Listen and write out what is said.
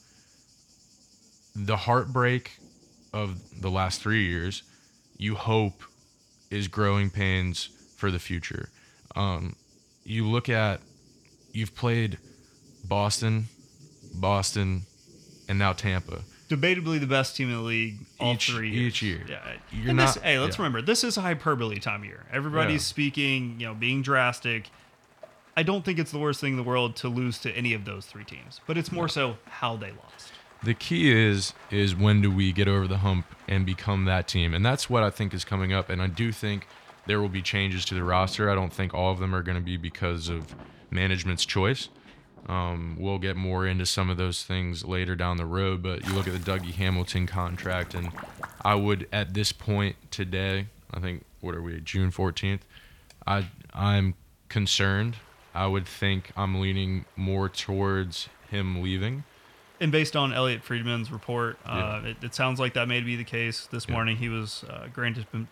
The heartbreak, of the last three years, you hope is growing pains for the future. Um, you look at, you've played Boston, Boston, and now Tampa. Debatably the best team in the league all each, three years. Each year. Yeah. You're and this, not, hey, let's yeah. remember this is a hyperbole time of year. Everybody's yeah. speaking, you know, being drastic. I don't think it's the worst thing in the world to lose to any of those three teams, but it's more yeah. so how they lost. The key is is when do we get over the hump and become that team, and that's what I think is coming up. And I do think there will be changes to the roster. I don't think all of them are going to be because of management's choice. Um, we'll get more into some of those things later down the road. But you look at the Dougie Hamilton contract, and I would, at this point today, I think what are we, June fourteenth? I I'm concerned. I would think I'm leaning more towards him leaving. And based on Elliot Friedman's report, uh, yeah. it, it sounds like that may be the case. This yeah. morning, he was uh, granted